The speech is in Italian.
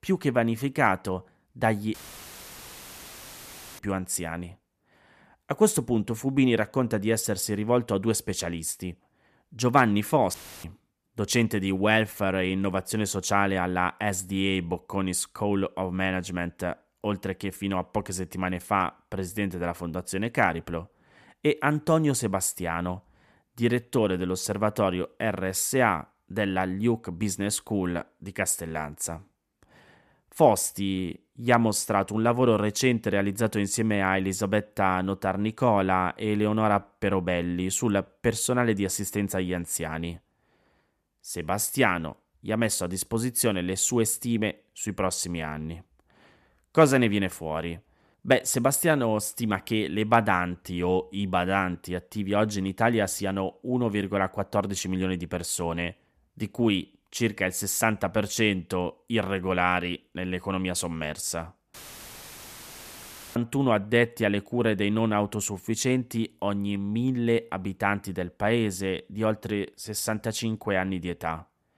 più che vanificato dagli più anziani. A questo punto Fubini racconta di essersi rivolto a due specialisti, Giovanni Fosti, docente di welfare e innovazione sociale alla SDA Bocconi School of Management, oltre che fino a poche settimane fa presidente della Fondazione Cariplo, e Antonio Sebastiano, direttore dell'osservatorio RSA della Luke Business School di Castellanza. Fosti gli ha mostrato un lavoro recente realizzato insieme a Elisabetta Notarnicola e Leonora Perobelli sul personale di assistenza agli anziani. Sebastiano gli ha messo a disposizione le sue stime sui prossimi anni. Cosa ne viene fuori? Beh, Sebastiano stima che le badanti o i badanti attivi oggi in Italia siano 1,14 milioni di persone, di cui circa il 60% irregolari nell'economia sommersa. 81 addetti alle cure dei non autosufficienti ogni 1000 abitanti del paese di oltre 65 anni di età.